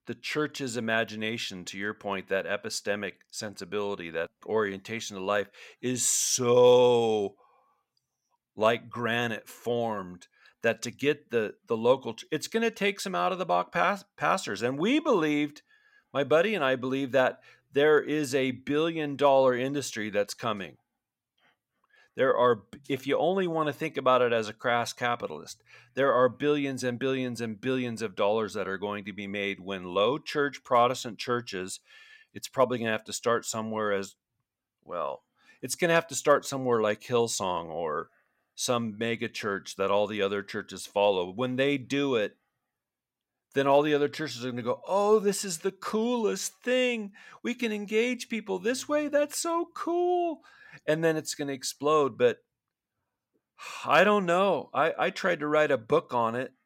the church's imagination, to your point, that epistemic sensibility, that orientation to life is so like granite formed that to get the, the local, it's going to take some out of the box pas, pastors. And we believed, my buddy and I believe, that there is a billion dollar industry that's coming. There are, if you only want to think about it as a crass capitalist, there are billions and billions and billions of dollars that are going to be made when low church Protestant churches, it's probably going to have to start somewhere as, well, it's going to have to start somewhere like Hillsong or some mega church that all the other churches follow. When they do it, then all the other churches are gonna go, oh, this is the coolest thing. We can engage people this way. That's so cool. And then it's gonna explode. But I don't know. I, I tried to write a book on it.